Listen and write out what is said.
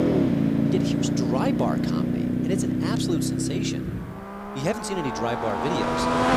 And yet, here's Dry Bar comedy, and it's an absolute sensation. You haven't seen any Dry Bar videos?